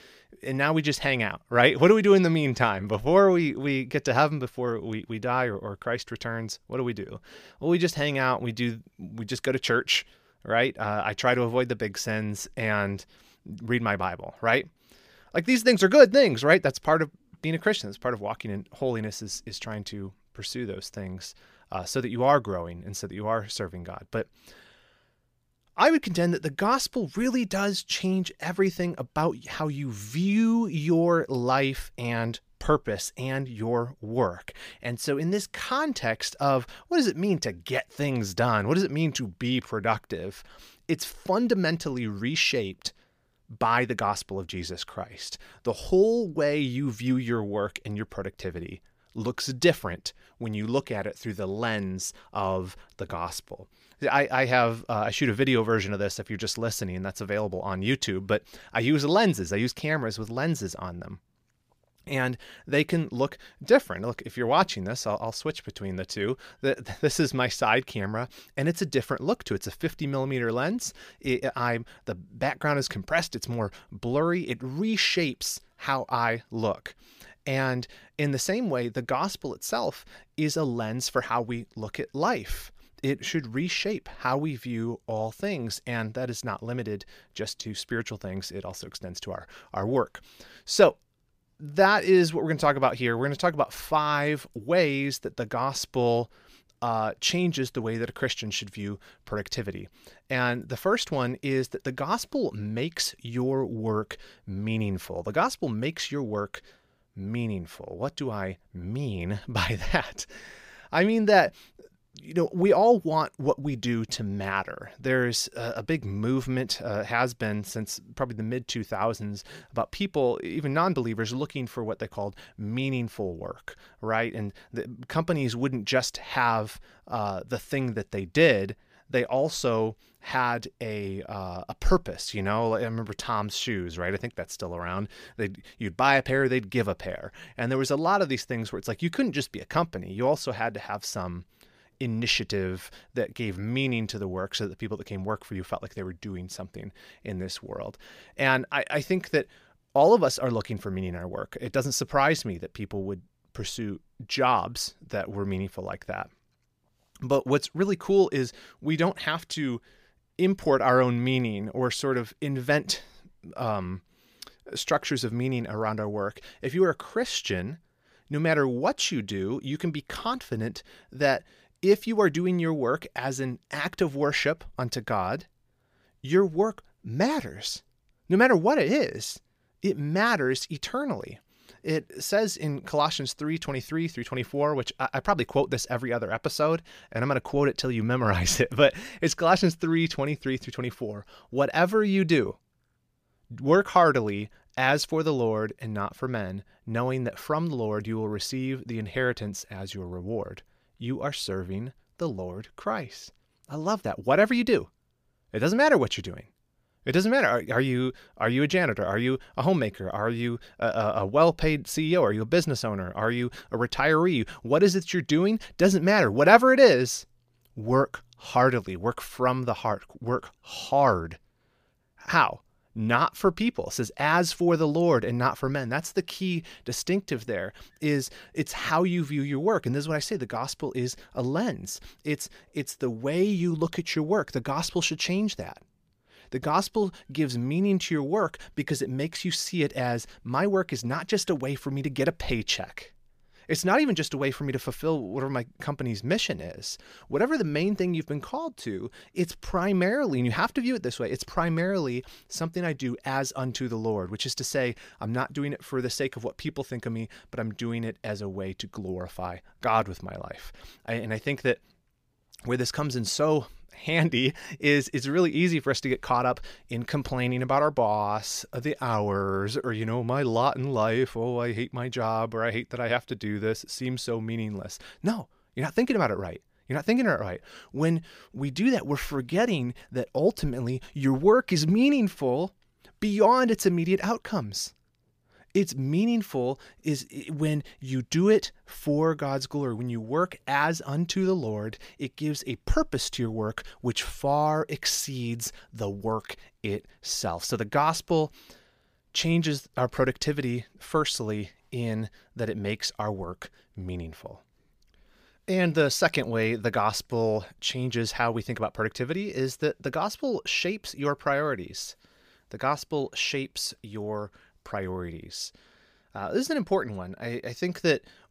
And now we just hang out, right? What do we do in the meantime, before we, we get to heaven, before we, we die or, or Christ returns, what do we do? Well, we just hang out. We do, we just go to church, right? Uh, I try to avoid the big sins and read my Bible, right? Like these things are good things, right? That's part of. Being a Christian, as part of walking in holiness, is, is trying to pursue those things uh, so that you are growing and so that you are serving God. But I would contend that the gospel really does change everything about how you view your life and purpose and your work. And so, in this context of what does it mean to get things done? What does it mean to be productive? It's fundamentally reshaped by the gospel of Jesus Christ, the whole way you view your work and your productivity looks different when you look at it through the lens of the gospel. I, I have, uh, I shoot a video version of this if you're just listening, and that's available on YouTube, but I use lenses. I use cameras with lenses on them. And they can look different. Look, if you're watching this, I'll, I'll switch between the two. The, this is my side camera, and it's a different look. To it's a 50 millimeter lens. It, I'm the background is compressed. It's more blurry. It reshapes how I look. And in the same way, the gospel itself is a lens for how we look at life. It should reshape how we view all things. And that is not limited just to spiritual things. It also extends to our our work. So. That is what we're going to talk about here. We're going to talk about five ways that the gospel uh, changes the way that a Christian should view productivity. And the first one is that the gospel makes your work meaningful. The gospel makes your work meaningful. What do I mean by that? I mean that. You know, we all want what we do to matter. There's a a big movement uh, has been since probably the mid two thousands about people, even non believers, looking for what they called meaningful work, right? And the companies wouldn't just have uh, the thing that they did; they also had a uh, a purpose. You know, I remember Tom's Shoes, right? I think that's still around. You'd buy a pair, they'd give a pair, and there was a lot of these things where it's like you couldn't just be a company; you also had to have some. Initiative that gave meaning to the work so that the people that came work for you felt like they were doing something in this world. And I, I think that all of us are looking for meaning in our work. It doesn't surprise me that people would pursue jobs that were meaningful like that. But what's really cool is we don't have to import our own meaning or sort of invent um, structures of meaning around our work. If you are a Christian, no matter what you do, you can be confident that if you are doing your work as an act of worship unto god your work matters no matter what it is it matters eternally it says in colossians 3:23 3, through 24 which I, I probably quote this every other episode and i'm going to quote it till you memorize it but it's colossians 3:23 through 24 whatever you do work heartily as for the lord and not for men knowing that from the lord you will receive the inheritance as your reward you are serving the Lord Christ. I love that. Whatever you do, it doesn't matter what you're doing. It doesn't matter. Are, are you are you a janitor? Are you a homemaker? Are you a, a well-paid CEO? Are you a business owner? Are you a retiree? What is it you're doing? Doesn't matter. Whatever it is, work heartily. Work from the heart. Work hard. How? not for people it says as for the lord and not for men that's the key distinctive there is it's how you view your work and this is what i say the gospel is a lens it's it's the way you look at your work the gospel should change that the gospel gives meaning to your work because it makes you see it as my work is not just a way for me to get a paycheck it's not even just a way for me to fulfill whatever my company's mission is. Whatever the main thing you've been called to, it's primarily, and you have to view it this way, it's primarily something I do as unto the Lord, which is to say, I'm not doing it for the sake of what people think of me, but I'm doing it as a way to glorify God with my life. And I think that where this comes in so handy is it's really easy for us to get caught up in complaining about our boss the hours or you know my lot in life. Oh I hate my job or I hate that I have to do this. It seems so meaningless. No, you're not thinking about it right. You're not thinking about it right. When we do that, we're forgetting that ultimately your work is meaningful beyond its immediate outcomes it's meaningful is when you do it for God's glory when you work as unto the Lord it gives a purpose to your work which far exceeds the work itself so the gospel changes our productivity firstly in that it makes our work meaningful and the second way the gospel changes how we think about productivity is that the gospel shapes your priorities the gospel shapes your Priorities. Uh, this is an important one. I, I think that